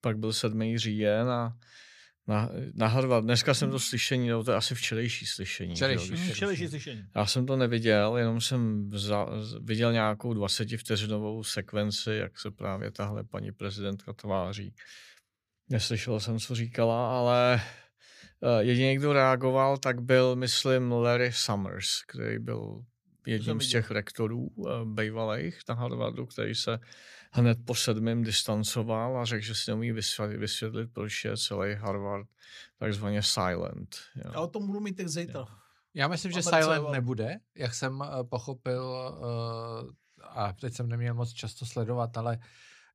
pak byl 7. říjen a na, na Harvard. Dneska jsem to slyšení, no to je asi včerejší slyšení. Včerejší slyšení. Já jsem to neviděl, jenom jsem vza, viděl nějakou 20-vteřinovou sekvenci, jak se právě tahle paní prezidentka tváří. Neslyšel jsem, co říkala, ale... Uh, Jediný, kdo reagoval, tak byl, myslím Larry Summers, který byl jedním z těch rektorů uh, bývalých na Harvardu, který se hned po sedmém distancoval a řekl, že si můj vysvětlit, proč je celý Harvard takzvaně silent. A o tom budu mít zajeda. Ja. Já myslím, že Máme silent celého... nebude. Jak jsem uh, pochopil, uh, a teď jsem neměl moc často sledovat, ale